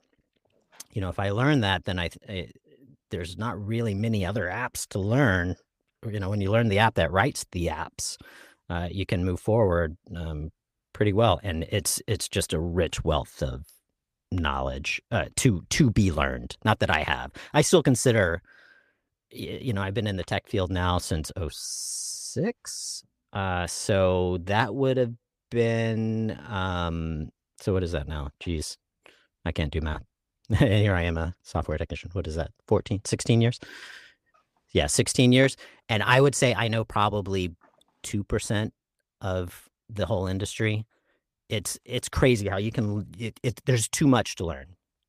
you know, if I learn that, then I, th- I there's not really many other apps to learn. You know, when you learn the app that writes the apps, uh, you can move forward. Um, Pretty well. And it's it's just a rich wealth of knowledge uh, to to be learned. Not that I have. I still consider, you know, I've been in the tech field now since 06. Uh, so that would have been, um, so what is that now? Geez, I can't do math. Here I am a software technician. What is that? 14, 16 years? Yeah, 16 years. And I would say I know probably 2% of the whole industry it's it's crazy how you can it, it there's too much to learn